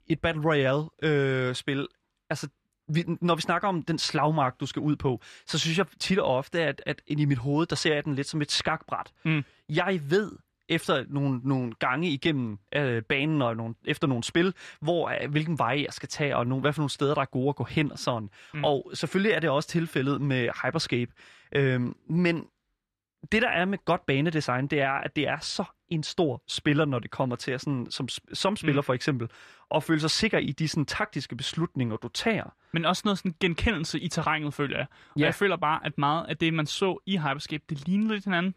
et Battle Royale-spil, øh, altså, vi, når vi snakker om den slagmark, du skal ud på, så synes jeg tit og ofte, at, at ind i mit hoved, der ser jeg den lidt som et skakbræt. Mm. Jeg ved, efter nogle, nogle gange igennem øh, banen og nogle, efter nogle spil, hvor hvilken vej jeg skal tage, og nogle, hvad for nogle steder, der er gode at gå hen og sådan. Mm. Og selvfølgelig er det også tilfældet med Hyperscape, øh, men det der er med godt banedesign, det er, at det er så en stor spiller, når det kommer til at sådan, som, som spiller mm. for eksempel, og føle sig sikker i de sådan, taktiske beslutninger, du tager. Men også noget sådan, genkendelse i terrænet, føler jeg. Og ja. jeg føler bare, at meget af det, man så i Hyperskib, det lignede lidt hinanden.